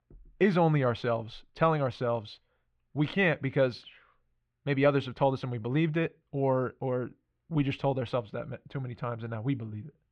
is only ourselves telling ourselves we can't because maybe others have told us and we believed it, or or we just told ourselves that too many times and now we believe it.